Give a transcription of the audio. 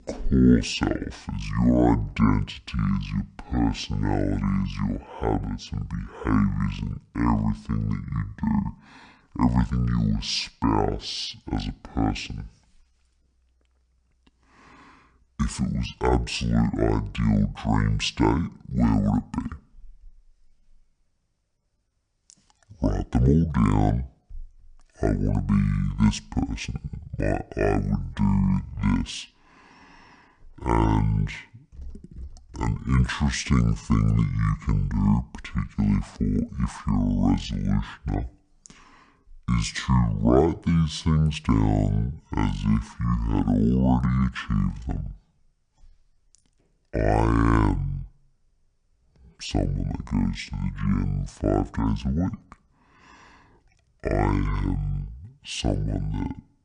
core self, is your identity, is your personality, is your habits and behaviors and everything that you do, everything you espouse as a person. If it was absolute ideal dream state, where would it be? Write them all down. I want to be this person. My I would do this. And an interesting thing that you can do, particularly for if you're a resolutioner, is to write these things down as if you had already achieved them. I am someone that goes to the gym five days a week. I am someone that